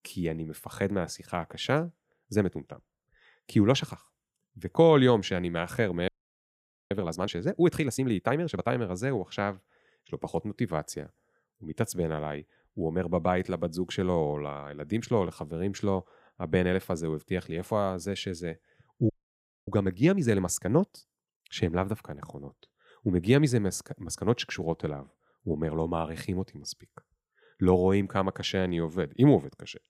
כי אני מפחד מהשיחה הקשה, זה מטומטם. כי הוא לא שכח. וכל יום שאני מאחר מעבר לזמן שזה, הוא התחיל לשים לי טיימר, שבטיימר הזה הוא עכשיו, יש לו פחות מוטיבציה, הוא מתעצבן עליי, הוא אומר בבית לבת זוג שלו, או לילדים שלו, או לחברים שלו, הבן אלף הזה, הוא הבטיח לי איפה זה שזה. הוא גם מגיע מזה למסקנות שהן לאו דווקא נכונות. הוא מגיע מזה מסק... מסקנות שקשורות אליו. הוא אומר, לא מעריכים אותי מספיק. לא רואים כמה קשה אני עובד, אם הוא עובד קשה.